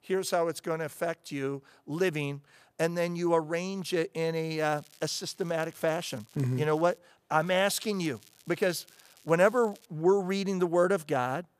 here's how it's gonna affect you living. And then you arrange it in a, uh, a systematic fashion. Mm-hmm. You know what? I'm asking you because whenever we're reading the Word of God,